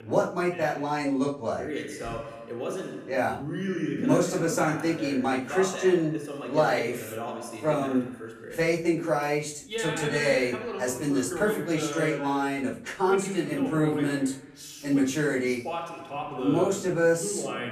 What might that line look like? yeah, most of us aren't thinking my Christian life from faith in Christ till today has been this perfectly straight line of constant improvement and maturity for most of us